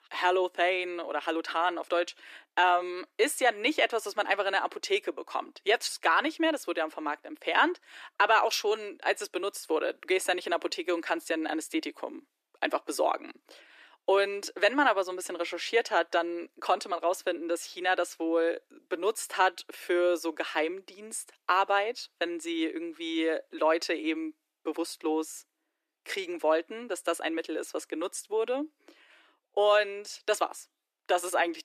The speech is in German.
Halothane oder Halothan auf Deutsch, ist ja nicht etwas, was man einfach in der Apotheke bekommt. Jetzt gar nicht mehr, das wurde ja vom Markt entfernt, aber auch schon, als es benutzt wurde. Du gehst ja nicht in die Apotheke und kannst dir ein Anästhetikum einfach besorgen. Und wenn man aber so ein bisschen recherchiert hat, dann konnte man rausfinden, dass China das wohl benutzt hat für so Geheimdienstarbeit, wenn sie irgendwie Leute eben bewusstlos kriegen wollten, dass das ein Mittel ist, was genutzt wurde. Und das war's. Das ist